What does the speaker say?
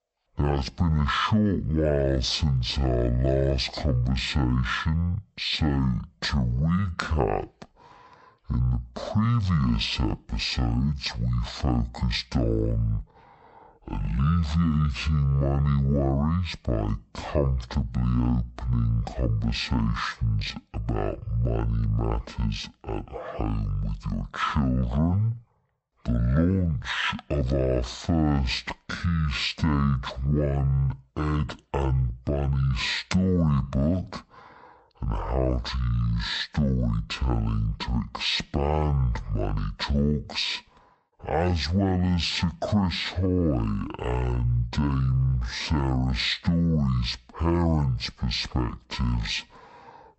Now, it's been a short while since our last conversation. So, to recap, in the previous episodes, we focused on alleviating money worries by comfortably opening conversations about money matters at home with your children, the launch of our first Key Stage 1 Ed and Bunny storybook, and how to use storytelling to expand money talks. As well as Sir Chris Hoy and Dame Sarah Story's parents' perspectives